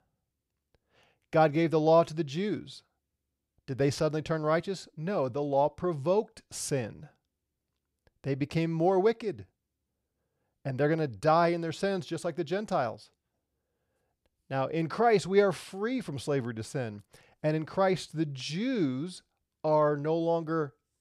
God gave the law to the Jews. Did they suddenly turn righteous? No, the law provoked sin. They became more wicked, and they're going to die in their sins just like the Gentiles. Now, in Christ, we are free from slavery to sin, and in Christ, the Jews are no longer.